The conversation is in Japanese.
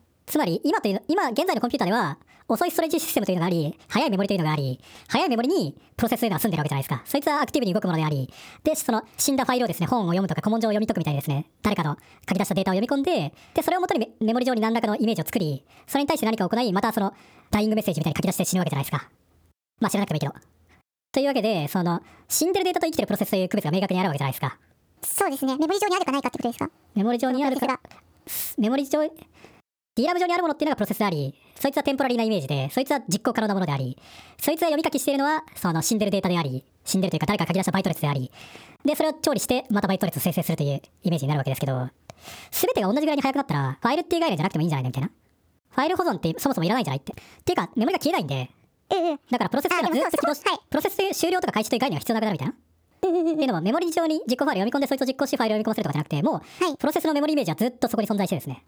。つまり今という今現在のコンピューターでは遅いストレッジシステムというのがあり速いメモリというのがあり速いメモリにプロセスというのは住んでるわけじゃないですか。そいつはアクティブに動くものでありで、その、死んだファイルをですね、本を読むとか、古文書を読み解くみたいにですね、誰かの書き出したデータを読み込んで、で、それをもとにメ,メモリ上に何らかのイメージを作り、それに対して何かを行い、またその、ダイイングメッセージみたいに書き出して死ぬわけじゃないですか。まあ知らなくてもいいけど。というわけで、その、死んでるデータと生きてるプロセスという区別が明確にあるわけじゃないですか。そうですね。メモリ上にあるかないかってことですかメモリ上にあるか。プロセスが。メモリ上、d r ラム上にあるものっていうのがプロセスであり、そいつはテンポラリーなイメージで、そいつは実行可能なものであり、そいつが読み書きしているのは、その死んでるデータであり、死んでるというか誰かが書き出したバイト列であり、で、それを調理して、またバイト列を生成するというイメージになるわけですけど、すべてが同じぐらいに早くなったら、ファイルっていう概念じゃなくてもいいんじゃないのみたいな。ファイル保存ってそもそもいらないんじゃないって。っていうか、メモリが消えないんで。うんうん。だから、プロセスっていうのはずっと起動し、はい、プロセスという終了とか開始という概念が必要なくなるみたいな。うんうんうんうん、っていうのも、メモリ上に実行ファイル読み込んで、そいつを実行し、ファイルを読み込ませるとかじゃなくて、もう、はい、プロセスのメモリイメージはずっとそこに存在してですね